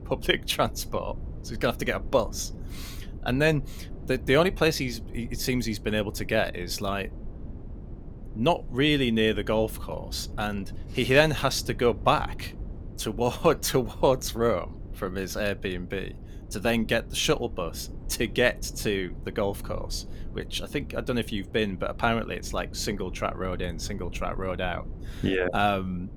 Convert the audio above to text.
public transport. So he's gonna have to get a bus. And then the the only place he's it seems he's been able to get is like not really near the golf course. And he, he then has to go back Toward towards Rome from his Airbnb to then get the shuttle bus to get to the golf course, which I think I don't know if you've been, but apparently it's like single track road in, single track road out. Yeah. Um.